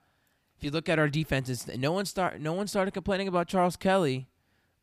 if you look at our defenses, no one, start, no one started complaining about Charles Kelly